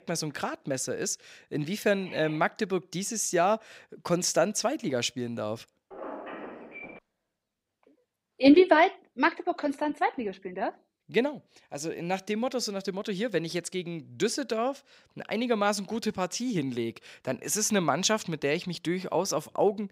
mal so ein Gradmesser ist. Inwiefern äh, Magdeburg dieses Jahr konstant Zweitliga spielen darf? Inwieweit Magdeburg Konstanz Zweitliga spielen darf? Genau. Also nach dem Motto, so nach dem Motto hier, wenn ich jetzt gegen Düsseldorf eine einigermaßen gute Partie hinlege, dann ist es eine Mannschaft, mit der ich mich durchaus auf